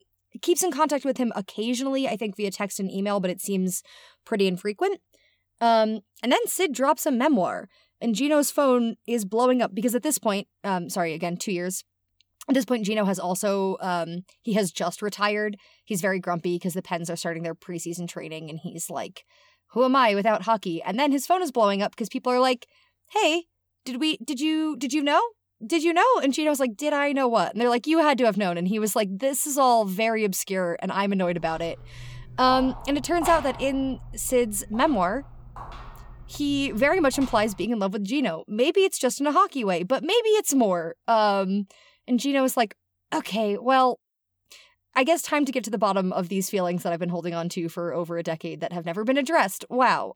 keeps in contact with him occasionally i think via text and email but it seems pretty infrequent um and then sid drops a memoir and gino's phone is blowing up because at this point um sorry again 2 years at this point gino has also um he has just retired he's very grumpy because the pens are starting their preseason training and he's like who am I without hockey? And then his phone is blowing up because people are like, Hey, did we did you did you know? Did you know? And Gino's like, Did I know what? And they're like, You had to have known. And he was like, This is all very obscure, and I'm annoyed about it. Um, and it turns out that in Sid's memoir, he very much implies being in love with Gino. Maybe it's just in a hockey way, but maybe it's more. Um, and Gino is like, Okay, well, I guess time to get to the bottom of these feelings that I've been holding on to for over a decade that have never been addressed. Wow.